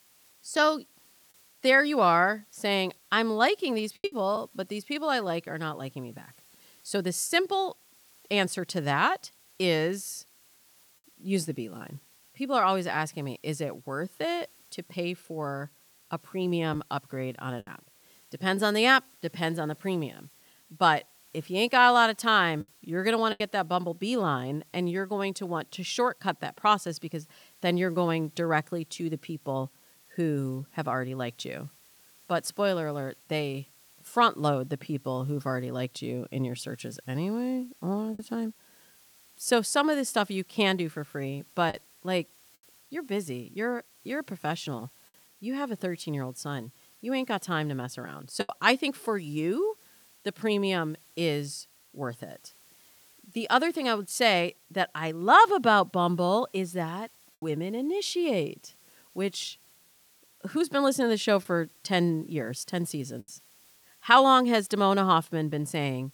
So there you are saying, I'm liking these people, but these people I like are not liking me back. So the simple answer to that is Use the line. People are always asking me, is it worth it to pay for a premium upgrade on an app? Depends on the app, depends on the premium. But if you ain't got a lot of time, you're gonna want to get that bumblebee line and you're going to want to shortcut that process because then you're going directly to the people who have already liked you. But spoiler alert, they front load the people who've already liked you in your searches anyway, a lot of the time. So, some of this stuff you can do for free, but like you're busy, you're, you're a professional, you have a 13 year old son, you ain't got time to mess around. So, I think for you, the premium is worth it. The other thing I would say that I love about Bumble is that women initiate, which who's been listening to the show for 10 years, 10 seasons? How long has Damona Hoffman been saying,